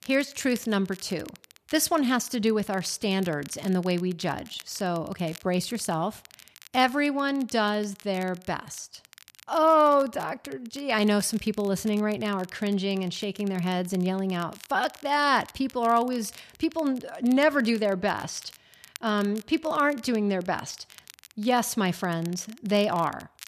Here's truth number 2. This one has to do with our standards and the way we judge. So, okay, brace yourself. Everyone does their best. Oh, Dr. G, I know some people listening right now are cringing and shaking their heads and yelling out, fuck that. People are always, people n- never do their best. Um, people aren't doing their best. Yes, my friends, they are.